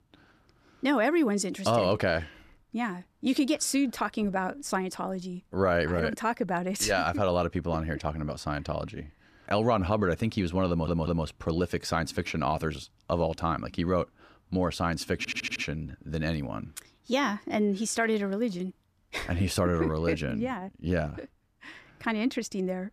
no everyone's interested oh okay yeah you could get sued talking about scientology right right I don't talk about it yeah i've had a lot of people on here talking about scientology l ron hubbard i think he was one of the most prolific science fiction authors of all time like he wrote more science fiction than anyone yeah and he started a religion and he started a religion yeah yeah kind of interesting there